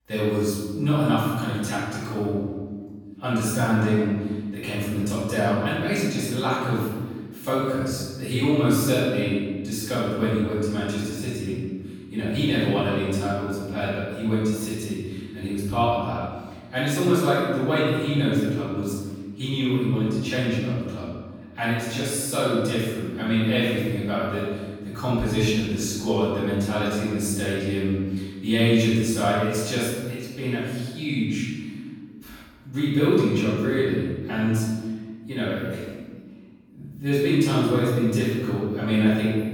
there was not enough kind of tactical understanding that came from the top down and basically just a lack of focus that he almost certainly discovered when he went to Manchester City and you know he never won a league title as a player but he went to City and he was part of that and it's almost like the way that he knows the club was he knew what he wanted to change about the club and it's just so different i mean everything about the the composition of the squad the mentality in the stadium the age of the side it's just it's been a huge Rebuilding job, really, and you know, there's been times where it's been difficult. I mean, I think